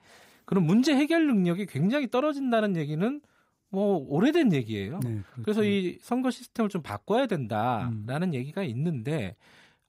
그런 문제 해결 능력이 굉장히 떨어진다는 얘기는 뭐 오래된 얘기예요. 네, 그래서 이 선거 시스템을 좀 바꿔야 된다라는 음. 얘기가 있는데,